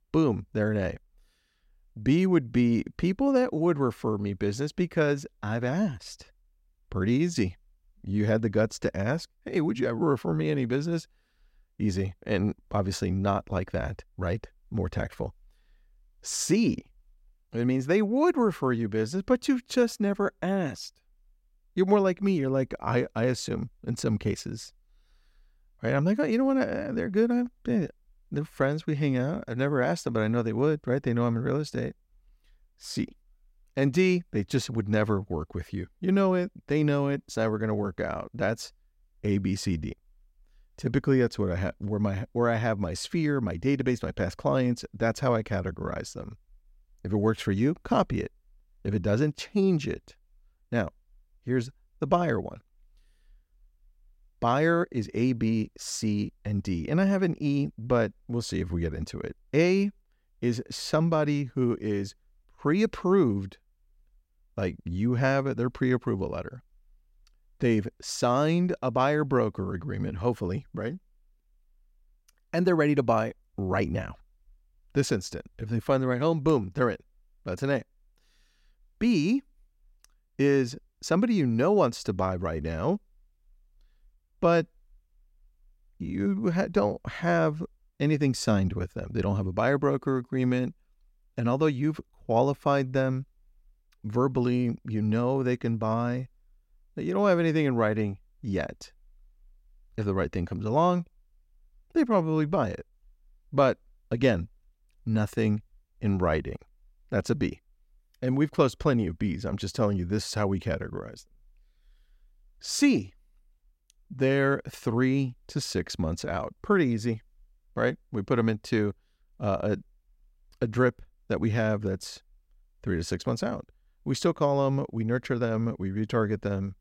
Boom, they're an A. B would be people that would refer me business because I've asked. Pretty easy. You had the guts to ask, hey, would you ever refer me any business? easy and obviously not like that right more tactful c it means they would refer you business but you've just never asked you're more like me you're like i I assume in some cases right i'm like oh you know what I, they're good I, they're friends we hang out i've never asked them but i know they would right they know i'm in real estate c and d they just would never work with you you know it they know it it's so how we're going to work out that's a b c d Typically that's what I ha- where my where I have my sphere, my database, my past clients, that's how I categorize them. If it works for you, copy it. If it doesn't, change it. Now, here's the buyer one. Buyer is A, B, C, and D. And I have an E, but we'll see if we get into it. A is somebody who is pre-approved. Like you have their pre-approval letter. They've signed a buyer broker agreement, hopefully, right? And they're ready to buy right now, this instant. If they find the right home, boom, they're in. That's an A. B is somebody you know wants to buy right now, but you ha- don't have anything signed with them. They don't have a buyer broker agreement. And although you've qualified them verbally, you know they can buy. You don't have anything in writing yet. If the right thing comes along, they probably buy it. But again, nothing in writing. That's a B, and we've closed plenty of B's. I'm just telling you this is how we categorize them. C, they're three to six months out. Pretty easy, right? We put them into uh, a a drip that we have that's three to six months out. We still call them. We nurture them. We retarget them.